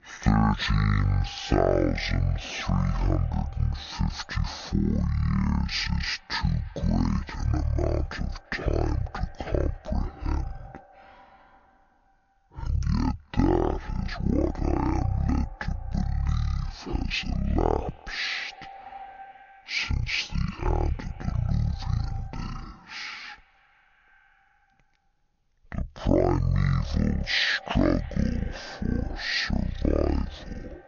Thirteen thousand three hundred and fifty four years is too great an amount of time to comprehend, and yet that is what I am led to believe has elapsed since the antediluvian days. The primeval struggle for survival,